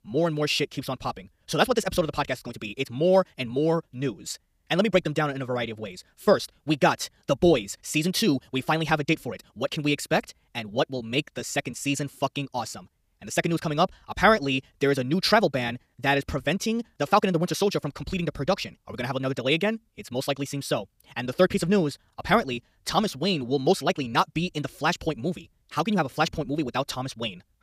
more and more shit keeps on popping. So that's what this episode of the podcast is going to be. It's more and more news. And let me break them down in a variety of ways. First, we got The Boys, Season 2. We finally have a date for it. What can we expect? And what will make the second season fucking awesome? And the second news coming up, apparently, there is a new travel ban that is preventing. The Falcon and the Winter Soldier from completing the production. Are we gonna have another delay again? It's most likely seems so. And the third piece of news apparently, Thomas Wayne will most likely not be in the Flashpoint movie. How can you have a Flashpoint movie without Thomas Wayne?